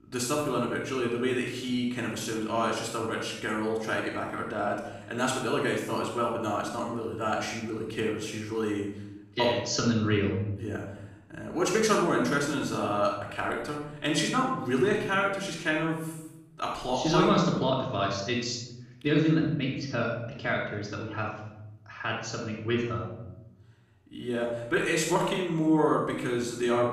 the stuff we learn about Julia—the way that he kind of assumes, oh, it's just a rich girl trying to get back at her dad—and that's what the other guy thought as well. But no, it's not really that. She really cares. She's really, oh. yeah, it's something real. Yeah, uh, which makes her more interesting as a, a character. And she's not really a character. She's kind of a plot. She's point. almost a plot device. It's the only thing that makes her a character is that we have had something with her. Yeah, but it's working more because they are